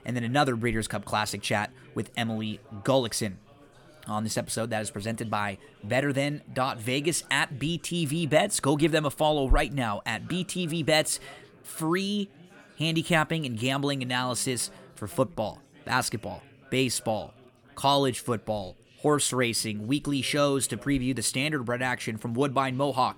And then another Breeders' Cup Classic chat with Emily Gullickson. On this episode, that is presented by BetterThan.Vegas at BTVBets. Go give them a follow right now at BTVBets. Free handicapping and gambling analysis for football, basketball, baseball, college football horse racing weekly shows to preview the standard standardbred action from Woodbine Mohawk.